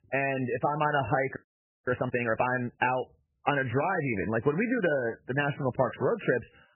And if I'm on a hike or something or if I'm out on a drive even, like when we do the the national parks road trips,